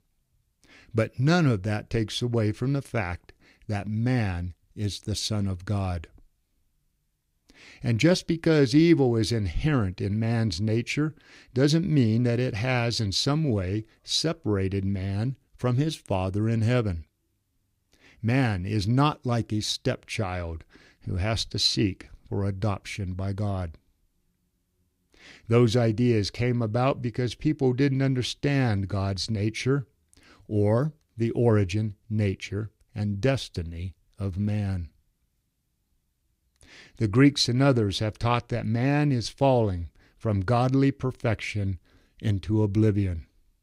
But none of that takes away from the fact that man is the Son of God. And just because evil is inherent in man's nature doesn't mean that it has in some way separated man from his Father in heaven. Man is not like a stepchild who has to seek for adoption by God. Those ideas came about because people didn't understand God's nature or the origin, nature, and destiny of man. The Greeks and others have taught that man is falling from godly perfection into oblivion.